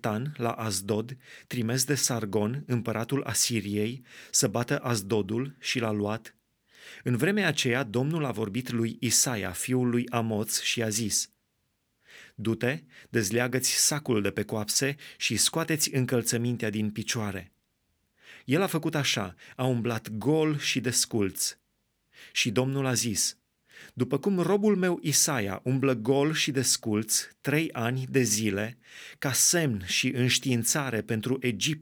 la Azdod, trimis de Sargon, împăratul Asiriei, să bată Azdodul și l-a luat, în vremea aceea domnul a vorbit lui Isaia, fiul lui Amoț, și a zis, Dute, dezleagă-ți sacul de pe coapse și scoateți încălțămintea din picioare. El a făcut așa, a umblat gol și desculți și Domnul a zis, După cum robul meu Isaia umblă gol și de sculți trei ani de zile, ca semn și înștiințare pentru